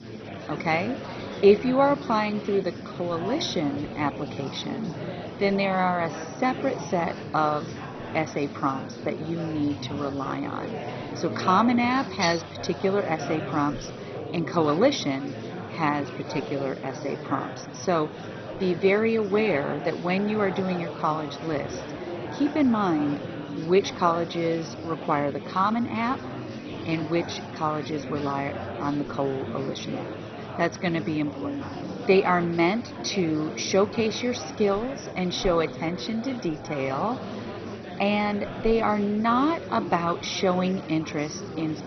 Okay? If you are applying through the Coalition application, then there are a separate set of essay prompts that you need to rely on. So Common App has particular essay prompts and Coalition has particular essay prompts. So be very aware that when you are doing your college list, keep in mind which colleges require the Common App and which colleges rely on the Coalition app. That's going to be important. They are meant to showcase your skills and show attention to detail. And they are not about showing interest in